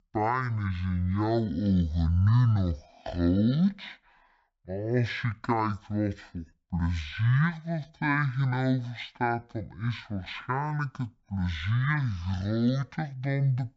pijn is in jouw ogen nu nog groot als je kijkt wat voor plezier er tegenover staat dan is waarschijnlijk het plezier groter dan de